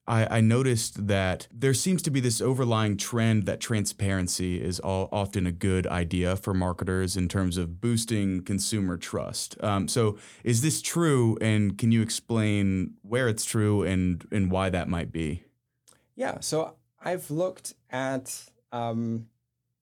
I, I noticed that there seems to be this overlying trend that transparency is all often a good idea for marketers in terms of boosting consumer trust. Um, so, is this true and can you explain where it's true and, and why that might be? Yeah. So, I've looked at um,